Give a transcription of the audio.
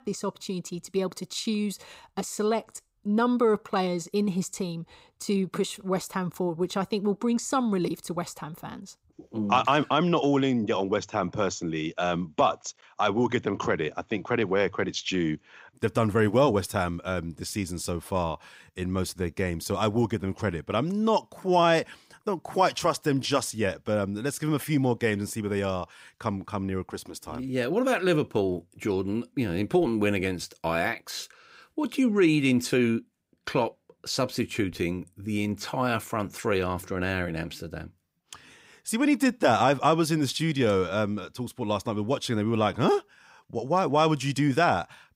this opportunity to be able to choose a select number of players in his team to push West Ham forward, which I think will bring some relief to West Ham fans. I, I'm, I'm not all in yet on West Ham personally, um, but I will give them credit. I think credit where credit's due. They've done very well, West Ham, um, this season so far in most of their games. So I will give them credit, but I'm not quite, I don't quite trust them just yet, but um, let's give them a few more games and see where they are come, come nearer Christmas time. Yeah. What about Liverpool, Jordan? You know, important win against Ajax. What do you read into Klopp substituting the entire front three after an hour in Amsterdam? See, when he did that, I, I was in the studio um, at Talksport last night. We were watching, it, and we were like, Huh? What, why, why would you do that?